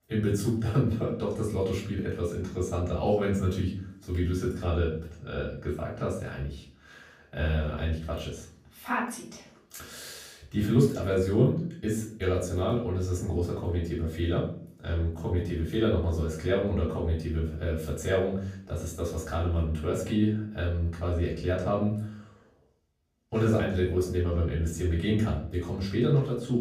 In Bezug dann doch das Lottospiel etwas interessanter, auch wenn es natürlich, so wie du es jetzt gerade äh, gesagt hast, ja eigentlich, äh, eigentlich Quatsch ist. Fazit: Die Verlustaversion ist irrational und es ist ein großer kognitiver Fehler. Ähm, kognitive Fehler, nochmal so als Klärung oder kognitive äh, Verzerrung, das ist das, was Kahnemann und Tversky ähm, quasi erklärt haben. Und es ist eine der größten, Fehler man beim Investieren begehen kann. Wir kommen später noch dazu,